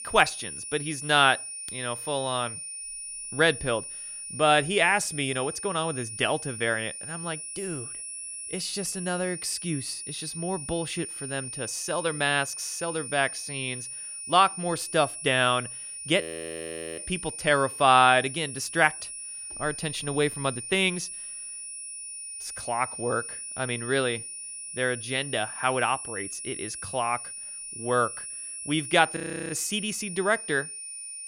questions, but he's not, you know, full on red pilled. But he asked me, you know, what's going on with this Delta variant? And I'm like, dude, it's just another excuse. It's just more bullshit for them to sell their masks, sell their vaccines, lock more stuff down, get people terrified. Again, distract our attention away from other things. It's clockwork. I mean, really, their agenda, how it operates, it is clockwork. We've got the CDC director.